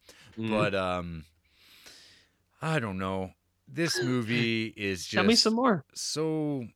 mm-hmm. but um i don't know this movie is just tell me some more so